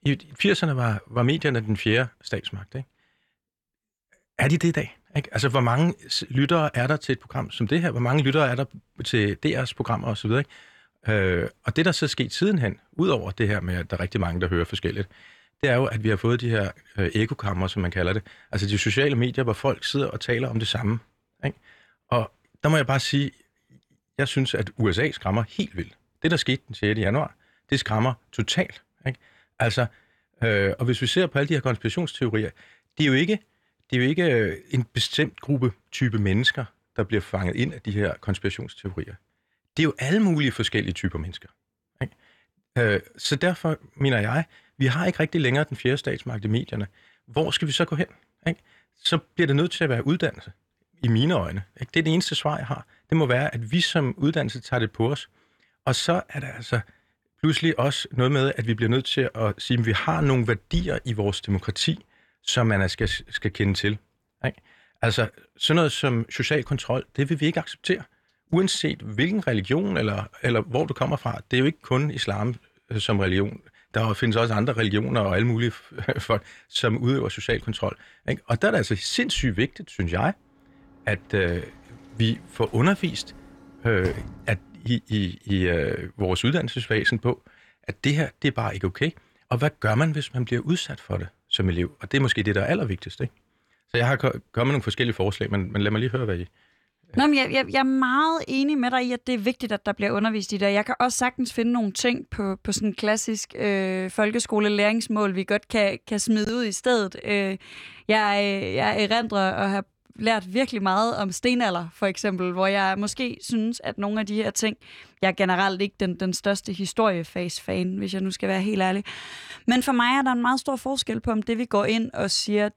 I 80'erne var, var medierne den fjerde statsmagt. Ikke? Er de det i dag? Ikke? Altså, hvor mange lyttere er der til et program som det her? Hvor mange lyttere er der til DR's programmer osv.? Og, øh, og det, der så skete sidenhen, udover det her med, at der er rigtig mange, der hører forskelligt, det er jo, at vi har fået de her øh, ekokammer, som man kalder det. Altså, de sociale medier, hvor folk sidder og taler om det samme. Ikke? Og der må jeg bare sige, jeg synes, at USA skræmmer helt vildt det, der skete den 6. januar, det skræmmer totalt. Altså, øh, og hvis vi ser på alle de her konspirationsteorier, det er, jo ikke, det er jo ikke en bestemt gruppe type mennesker, der bliver fanget ind af de her konspirationsteorier. Det er jo alle mulige forskellige typer mennesker. Ikke? Øh, så derfor, mener jeg, vi har ikke rigtig længere den fjerde statsmagt i medierne. Hvor skal vi så gå hen? Ikke? Så bliver det nødt til at være uddannelse i mine øjne. Ikke? Det er det eneste svar, jeg har. Det må være, at vi som uddannelse tager det på os, og så er der altså pludselig også noget med, at vi bliver nødt til at sige, at vi har nogle værdier i vores demokrati, som man skal, skal kende til. Ikke? Altså, sådan noget som social kontrol, det vil vi ikke acceptere. Uanset hvilken religion eller eller hvor du kommer fra, det er jo ikke kun islam som religion. Der findes også andre religioner og alle mulige folk, som udøver social kontrol. Ikke? Og der er det altså sindssygt vigtigt, synes jeg, at øh, vi får undervist. Øh, at i, i, i uh, vores uddannelsesvæsen på, at det her, det er bare ikke okay. Og hvad gør man, hvis man bliver udsat for det som elev? Og det er måske det, der er allervigtigst, ikke? Så jeg har kommet nogle forskellige forslag, men, men lad mig lige høre, hvad I... Nå, men jeg, jeg, jeg, er meget enig med dig i, at det er vigtigt, at der bliver undervist i det. Jeg kan også sagtens finde nogle ting på, på sådan en klassisk øh, folkeskolelæringsmål, vi godt kan, kan smide ud i stedet. Øh, jeg, er erindrer og have lært virkelig meget om stenalder, for eksempel, hvor jeg måske synes, at nogle af de her ting, jeg er generelt ikke den, den største historiefase fan, hvis jeg nu skal være helt ærlig. Men for mig er der en meget stor forskel på, om det vi går ind og siger,